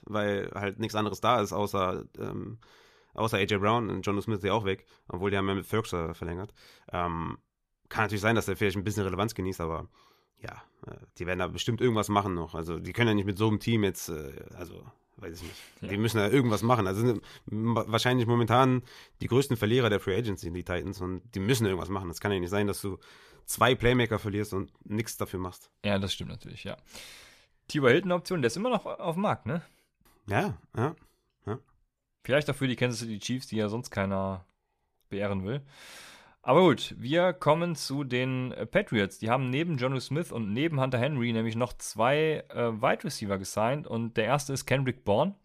weil halt nichts anderes da ist außer ähm, Außer AJ Brown und John ja auch weg. Obwohl die haben ja mit Ferguson verlängert. Ähm, kann natürlich sein, dass der vielleicht ein bisschen Relevanz genießt. Aber ja, die werden da bestimmt irgendwas machen noch. Also die können ja nicht mit so einem Team jetzt, äh, also weiß ich nicht. Die müssen da irgendwas machen. Also sind wahrscheinlich momentan die größten Verlierer der Free agency in die Titans. Und die müssen da irgendwas machen. Es kann ja nicht sein, dass du zwei Playmaker verlierst und nichts dafür machst. Ja, das stimmt natürlich, ja. die Hilton-Option, der ist immer noch auf dem Markt, ne? Ja, ja, ja. Vielleicht dafür die Kansas City Chiefs, die ja sonst keiner beehren will. Aber gut, wir kommen zu den Patriots. Die haben neben Johnny Smith und neben Hunter Henry nämlich noch zwei äh, Wide Receiver gesigned. Und der erste ist Kendrick Bourne